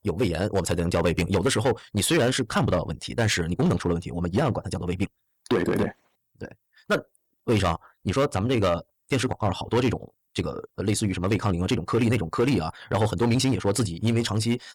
有胃炎，我们才能叫胃病。有的时候你虽然是看不到问题，但是你功能出了问题，我们一样管它叫做胃病。对对对对。对对那，魏医生，你说咱们这个电视广告好多这种，这个类似于什么胃康灵啊这种颗粒那种颗粒啊，然后很多明星也说自己因为长期